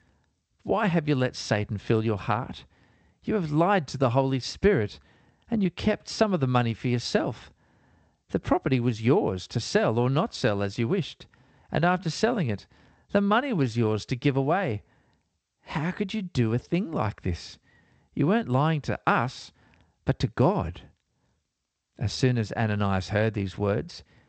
why have you let Satan fill your heart? You have lied to the Holy Spirit, and you kept some of the money for yourself. The property was yours to sell or not sell as you wished, and after selling it, the money was yours to give away. How could you do a thing like this? You weren't lying to us, but to God. As soon as Ananias heard these words,